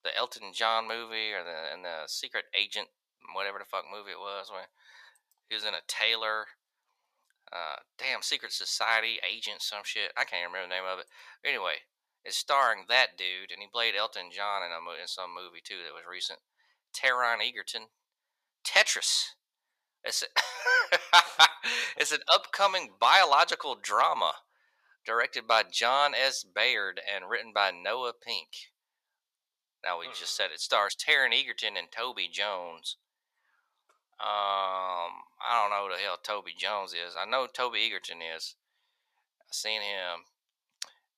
the Elton John movie or the and the Secret Agent, whatever the fuck movie it was. He was in a Taylor. Uh, damn, Secret Society agent, some shit. I can't remember the name of it. Anyway, it's starring that dude. And he played Elton John in, a, in some movie too that was recent. Taron Egerton. Tetris. It's. it's an upcoming biological drama, directed by John S. Baird and written by Noah Pink. Now we hmm. just said it stars Taryn Egerton and Toby Jones. Um, I don't know what the hell Toby Jones is. I know who Toby Egerton is. I've seen him. Uh,